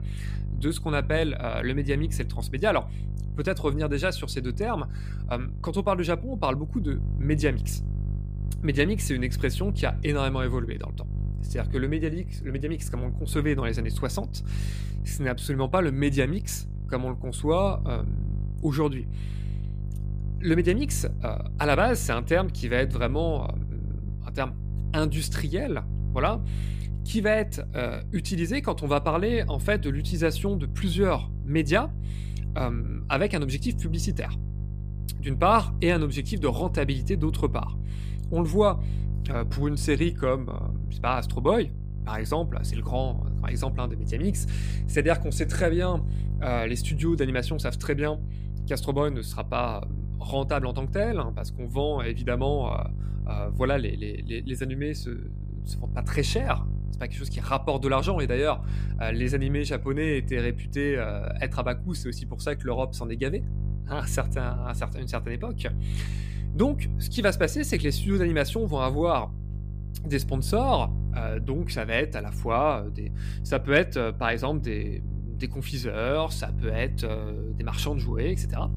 de ce qu'on appelle euh, le média mix et le transmédia. Alors, peut-être revenir déjà sur ces deux termes. Euh, quand on parle de Japon, on parle beaucoup de média mix. Media mix, c'est une expression qui a énormément évolué dans le temps. C'est-à-dire que le média mix, mix, comme on le concevait dans les années 60, ce n'est absolument pas le média mix comme on le conçoit euh, aujourd'hui. Le média mix, euh, à la base, c'est un terme qui va être vraiment euh, un terme industriel, voilà, qui va être euh, utilisé quand on va parler en fait de l'utilisation de plusieurs médias euh, avec un objectif publicitaire, d'une part, et un objectif de rentabilité d'autre part. On le voit euh, pour une série comme euh, sais pas Astro Boy, par exemple, c'est le grand, grand exemple hein, de Mediamix. C'est-à-dire qu'on sait très bien, euh, les studios d'animation savent très bien qu'Astro Boy ne sera pas rentable en tant que tel, hein, parce qu'on vend évidemment euh, euh, voilà, les les les, les animés se, se vendent pas très cher. C'est pas quelque chose qui rapporte de l'argent. Et d'ailleurs, euh, les animés japonais étaient réputés euh, être à bas coût. C'est aussi pour ça que l'Europe s'en est gavée hein, à, un certain, à une certaine époque. Donc, ce qui va se passer, c'est que les studios d'animation vont avoir des sponsors. Euh, donc, ça va être à la fois des... ça peut être euh, par exemple des, des confiseurs, ça peut être euh, des marchands de jouets, etc.